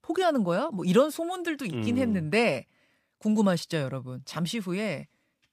포기하는 거야? 뭐 이런 소문들도 있긴 음. 했는데 궁금하시죠, 여러분? 잠시 후에.